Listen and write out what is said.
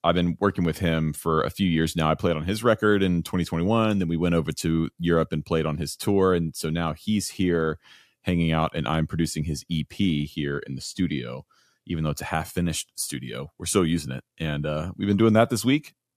i've been working with him for a few years now i played on his record in 2021 then we went over to europe and played on his tour and so now he's here hanging out and i'm producing his ep here in the studio even though it's a half finished studio we're still using it and uh, we've been doing that this week